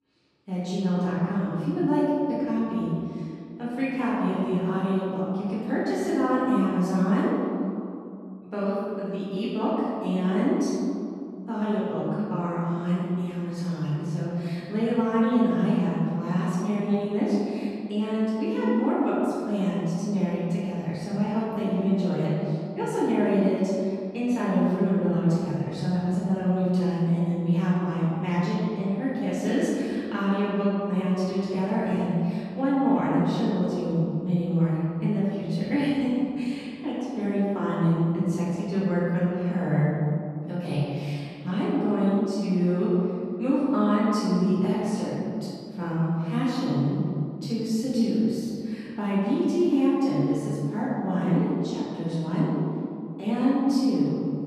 At gmail.com. If you would like a copy, a free copy of the audiobook, you can purchase it on Amazon. Both the ebook and the audiobook are on Amazon. So Leilani and I had a blast narrating this, and we have more books planned to narrate together. So I hope that you enjoy it. We also narrated. Inside of Ruin Willow together. So that was another one we've done. And then we have my magic and her kisses audiobook plan to do together and one more. And I'm sure we'll do many more in the future. That's very fun and, and sexy to work with her. Okay. I'm going to move on to the excerpt from Passion to Seduce by B.D. Hampton. This is part one, chapters one. And two.